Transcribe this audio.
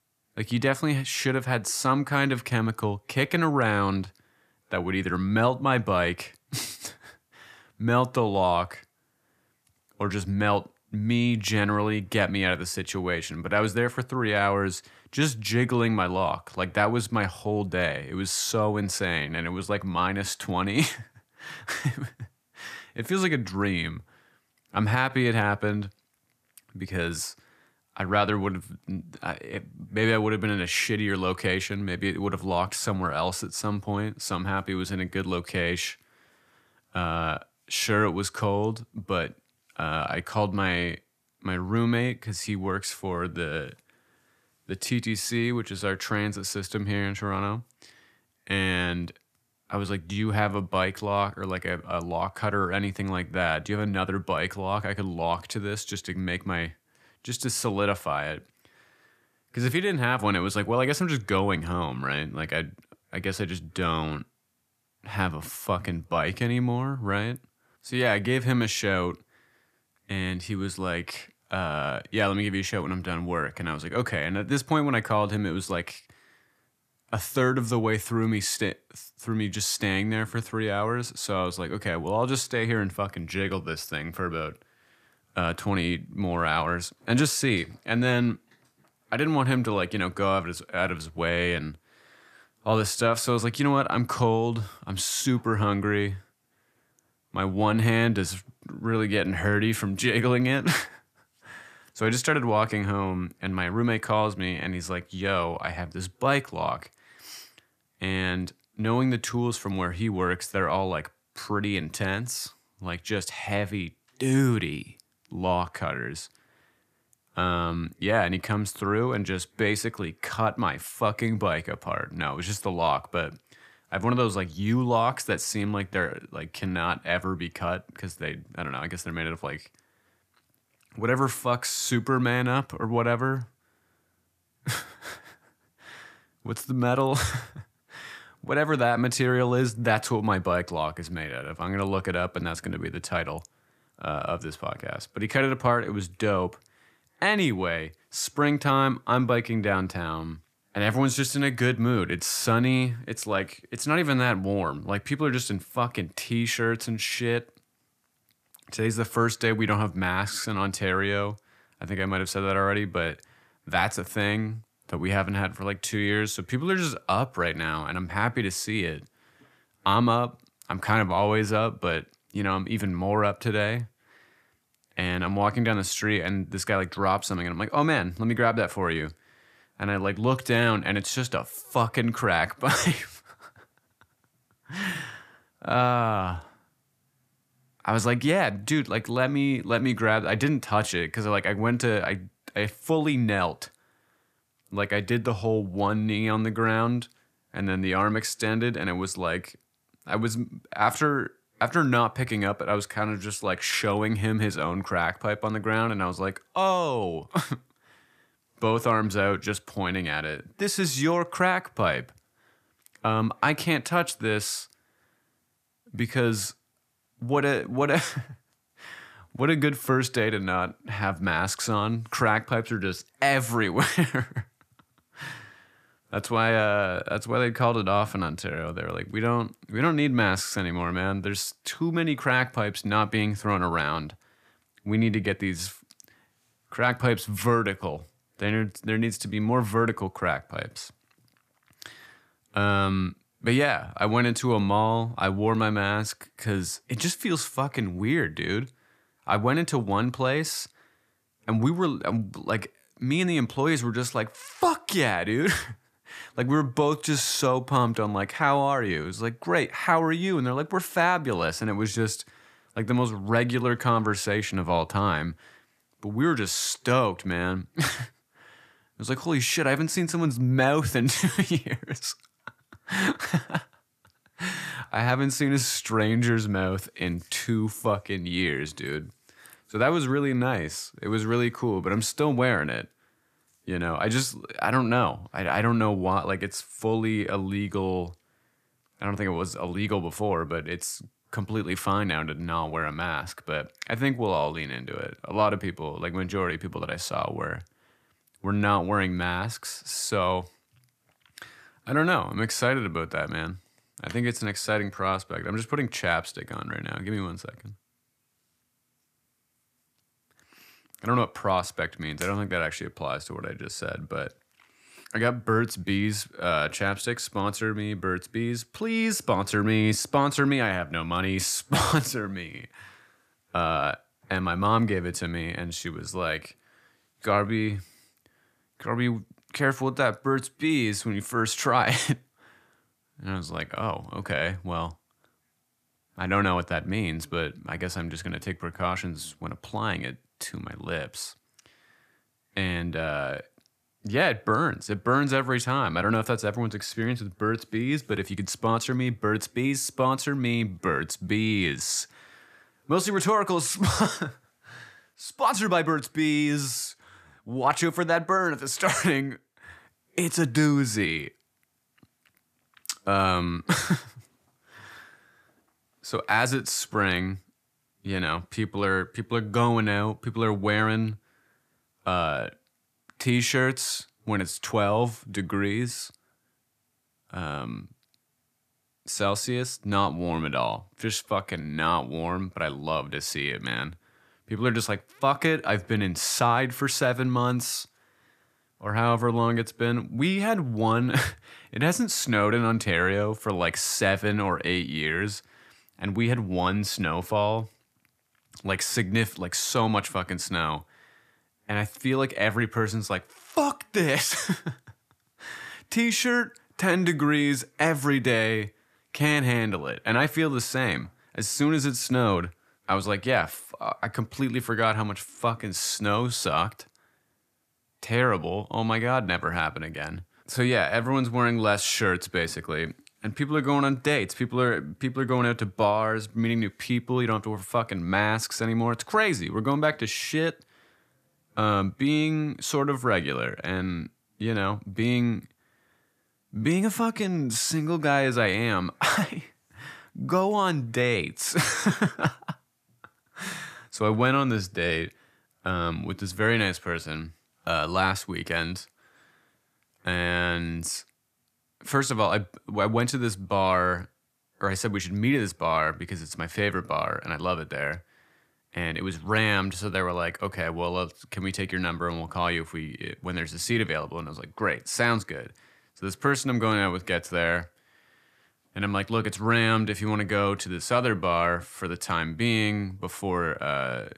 Like he definitely should have had some kind of chemical kicking around that would either melt my bike, melt the lock, or just melt me generally get me out of the situation but I was there for three hours just jiggling my lock like that was my whole day it was so insane and it was like minus 20 it feels like a dream I'm happy it happened because I'd rather would've maybe I would've been in a shittier location maybe it would've locked somewhere else at some point so I'm happy it was in a good location uh, sure it was cold but uh, i called my, my roommate because he works for the, the ttc which is our transit system here in toronto and i was like do you have a bike lock or like a, a lock cutter or anything like that do you have another bike lock i could lock to this just to make my just to solidify it because if he didn't have one it was like well i guess i'm just going home right like i i guess i just don't have a fucking bike anymore right so yeah i gave him a shout and he was like, uh, "Yeah, let me give you a shout when I'm done work." And I was like, "Okay." And at this point, when I called him, it was like a third of the way through me, st- through me just staying there for three hours. So I was like, "Okay, well, I'll just stay here and fucking jiggle this thing for about uh, twenty more hours and just see." And then I didn't want him to like, you know, go out of his out of his way and all this stuff. So I was like, "You know what? I'm cold. I'm super hungry. My one hand is." really getting hurty from jiggling it. so I just started walking home and my roommate calls me and he's like, "Yo, I have this bike lock." And knowing the tools from where he works, they're all like pretty intense, like just heavy duty lock cutters. Um yeah, and he comes through and just basically cut my fucking bike apart. No, it was just the lock, but I have one of those like U locks that seem like they're like cannot ever be cut because they, I don't know, I guess they're made out of like whatever fucks Superman up or whatever. What's the metal? whatever that material is, that's what my bike lock is made out of. I'm going to look it up and that's going to be the title uh, of this podcast. But he cut it apart. It was dope. Anyway, springtime, I'm biking downtown. And everyone's just in a good mood. It's sunny. It's like, it's not even that warm. Like, people are just in fucking t shirts and shit. Today's the first day we don't have masks in Ontario. I think I might have said that already, but that's a thing that we haven't had for like two years. So, people are just up right now, and I'm happy to see it. I'm up. I'm kind of always up, but you know, I'm even more up today. And I'm walking down the street, and this guy like drops something, and I'm like, oh man, let me grab that for you. And I, like, look down, and it's just a fucking crack pipe. uh, I was like, yeah, dude, like, let me- let me grab- it. I didn't touch it, because, like, I went to- I- I fully knelt. Like, I did the whole one knee on the ground, and then the arm extended, and it was, like- I was- after- after not picking up it, I was kind of just, like, showing him his own crack pipe on the ground, and I was like, oh- Both arms out, just pointing at it. This is your crack pipe. Um, I can't touch this because what a what a what a good first day to not have masks on. Crack pipes are just everywhere. that's why uh, that's why they called it off in Ontario. They're like, we don't we don't need masks anymore, man. There's too many crack pipes not being thrown around. We need to get these crack pipes vertical there needs to be more vertical crack pipes um, but yeah i went into a mall i wore my mask because it just feels fucking weird dude i went into one place and we were like me and the employees were just like fuck yeah dude like we were both just so pumped on like how are you it was like great how are you and they're like we're fabulous and it was just like the most regular conversation of all time but we were just stoked man It was like, holy shit, I haven't seen someone's mouth in two years. I haven't seen a stranger's mouth in two fucking years, dude. So that was really nice. It was really cool, but I'm still wearing it. You know, I just, I don't know. I, I don't know why. Like, it's fully illegal. I don't think it was illegal before, but it's completely fine now to not wear a mask. But I think we'll all lean into it. A lot of people, like, majority of people that I saw were. We're not wearing masks. So, I don't know. I'm excited about that, man. I think it's an exciting prospect. I'm just putting chapstick on right now. Give me one second. I don't know what prospect means. I don't think that actually applies to what I just said. But I got Burt's Bees uh, chapstick. Sponsor me, Burt's Bees. Please sponsor me. Sponsor me. I have no money. Sponsor me. Uh, and my mom gave it to me and she was like, Garby. Gotta be careful with that Burt's Bees when you first try it. and I was like, "Oh, okay. Well, I don't know what that means, but I guess I'm just gonna take precautions when applying it to my lips." And uh, yeah, it burns. It burns every time. I don't know if that's everyone's experience with Burt's Bees, but if you could sponsor me, Burt's Bees, sponsor me, Burt's Bees. Mostly rhetorical. Sponsored by Burt's Bees. Watch out for that burn at the starting. It's a doozy. Um so as it's spring, you know, people are people are going out. People are wearing uh t-shirts when it's twelve degrees um Celsius, not warm at all. Just fucking not warm, but I love to see it, man. People are just like, fuck it. I've been inside for seven months or however long it's been. We had one, it hasn't snowed in Ontario for like seven or eight years. And we had one snowfall, like signif- like so much fucking snow. And I feel like every person's like, fuck this. T shirt, 10 degrees every day, can't handle it. And I feel the same. As soon as it snowed, i was like yeah f- i completely forgot how much fucking snow sucked terrible oh my god never happen again so yeah everyone's wearing less shirts basically and people are going on dates people are people are going out to bars meeting new people you don't have to wear fucking masks anymore it's crazy we're going back to shit um, being sort of regular and you know being being a fucking single guy as i am i go on dates So I went on this date um, with this very nice person uh, last weekend. And first of all, I, I went to this bar or I said we should meet at this bar because it's my favorite bar and I love it there. And it was rammed. So they were like, OK, well, can we take your number and we'll call you if we when there's a seat available? And I was like, great. Sounds good. So this person I'm going out with gets there and i'm like look it's rammed if you want to go to this other bar for the time being before uh,